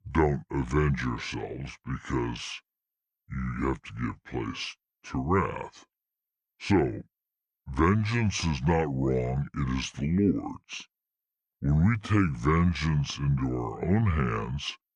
don't avenge yourselves because you have to give place to wrath. So, vengeance is not wrong. It is the Lord's. When we take vengeance into our own hands,